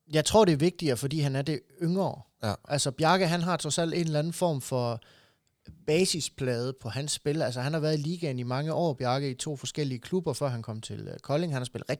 Jeg tror, det er vigtigere, fordi han er det yngre. Ja. Altså Bjarke, han har trods alt en eller anden form for, basisplade på hans spil. Altså, han har været i ligaen i mange år, Bjarke, i to forskellige klubber, før han kom til Kolding. Han har spillet